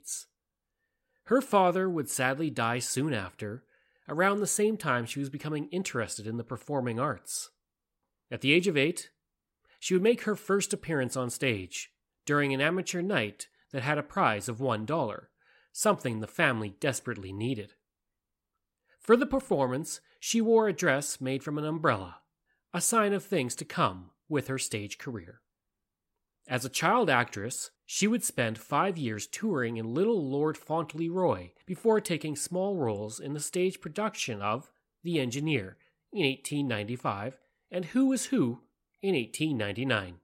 Her father would sadly die soon after, around the same time she was becoming interested in the performing arts. At the age of eight, she would make her first appearance on stage during an amateur night that had a prize of one dollar, something the family desperately needed. For the performance, she wore a dress made from an umbrella, a sign of things to come. With her stage career. As a child actress, she would spend five years touring in Little Lord Fauntleroy before taking small roles in the stage production of The Engineer in 1895 and Who Is Who in 1899. In